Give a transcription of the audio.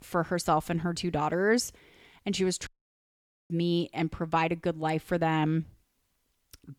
for herself and her two daughters. And she was trying meet and provide a good life for them.